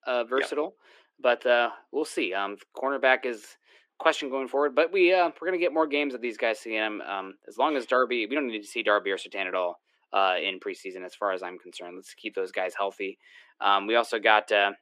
uh, versatile. Yep. But, uh, we'll see. Um, cornerback is question going forward, but we, uh, we're going to get more games of these guys seeing him. Um, as long as Darby, we don't need to see Darby or Satan at all, uh, in preseason, as far as I'm concerned. Let's keep those guys healthy. Um, we also got, uh,